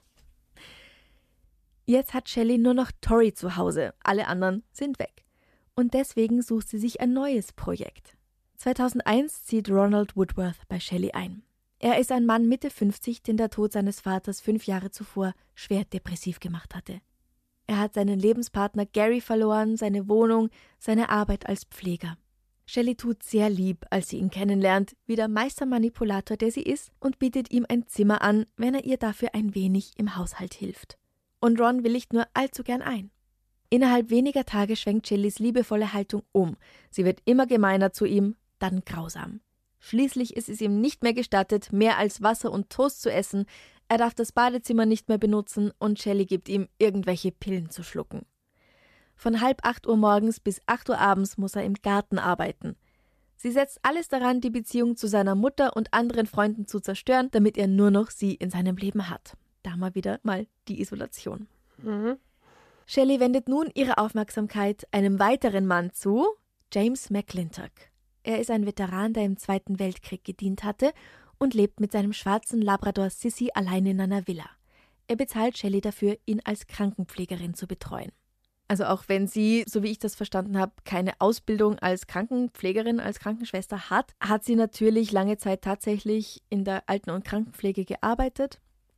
Jetzt hat Shelly nur noch Tori zu Hause. Alle anderen sind weg. Und deswegen sucht sie sich ein neues Projekt. 2001 zieht Ronald Woodworth bei Shelley ein. Er ist ein Mann Mitte 50, den der Tod seines Vaters fünf Jahre zuvor schwer depressiv gemacht hatte. Er hat seinen Lebenspartner Gary verloren, seine Wohnung, seine Arbeit als Pfleger. Shelley tut sehr lieb, als sie ihn kennenlernt, wie der Meistermanipulator, der sie ist, und bietet ihm ein Zimmer an, wenn er ihr dafür ein wenig im Haushalt hilft. Und Ron willigt nur allzu gern ein. Innerhalb weniger Tage schwenkt Shelleys liebevolle Haltung um. Sie wird immer gemeiner zu ihm. Dann grausam. Schließlich ist es ihm nicht mehr gestattet, mehr als Wasser und Toast zu essen. Er darf das Badezimmer nicht mehr benutzen und Shelley gibt ihm irgendwelche Pillen zu schlucken. Von halb acht Uhr morgens bis acht Uhr abends muss er im Garten arbeiten. Sie setzt alles daran, die Beziehung zu seiner Mutter und anderen Freunden zu zerstören, damit er nur noch sie in seinem Leben hat. Da mal wieder mal die Isolation. Mhm. Shelley wendet nun ihre Aufmerksamkeit einem weiteren Mann zu, James McClintock. Er ist ein Veteran, der im Zweiten Weltkrieg gedient hatte und lebt mit seinem schwarzen Labrador Sissy allein in einer Villa. Er bezahlt Shelley dafür, ihn als Krankenpflegerin zu betreuen. Also auch wenn sie, so wie ich das verstanden habe, keine Ausbildung als Krankenpflegerin, als Krankenschwester hat, hat sie natürlich lange Zeit tatsächlich in der Alten- und Krankenpflege gearbeitet.